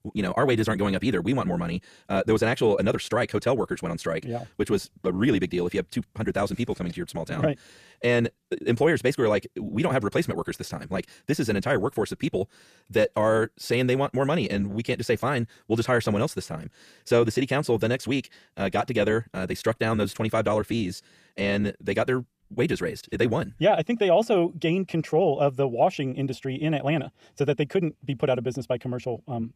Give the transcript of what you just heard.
you know our wages aren't going up either we want more money uh, there was an actual another strike hotel workers went on strike yeah. which was a really big deal if you have 200000 people coming to your small town right? and employers basically were like we don't have replacement workers this time like this is an entire workforce of people that are saying they want more money, and we can't just say, fine, we'll just hire someone else this time. So, the city council the next week uh, got together, uh, they struck down those $25 fees, and they got their wages raised. They won. Yeah, I think they also gained control of the washing industry in Atlanta so that they couldn't be put out of business by commercial um,